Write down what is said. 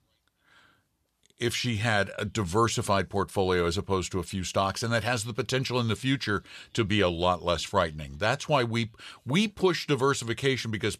if she had a diversified portfolio as opposed to a few stocks and that has the potential in the future to be a lot less frightening that's why we we push diversification because